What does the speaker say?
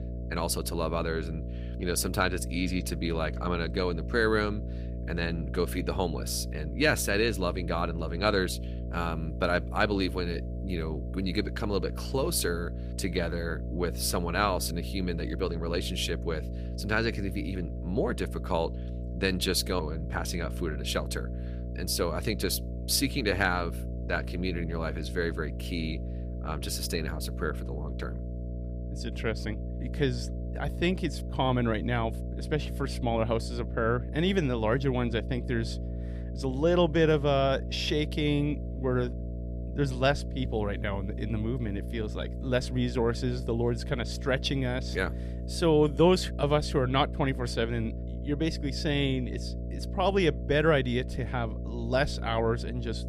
and also to love others and you know sometimes it's easy to be like i'm gonna go in the prayer room and then go feed the homeless and yes that is loving god and loving others um but i, I believe when it you know when you get come a little bit closer together with someone else and a human that you're building relationship with sometimes it can be even more difficult than just going and passing out food at a shelter and so i think just seeking to have that community in your life is very very key um, to sustain a house of prayer for the long term it's interesting. Because I think it's common right now, especially for smaller houses of prayer, and even the larger ones, I think there's there's a little bit of a shaking where there's less people right now in the in the movement, it feels like. Less resources. The Lord's kind of stretching us. Yeah. So those of us who are not twenty four seven, you're basically saying it's it's probably a better idea to have less hours and just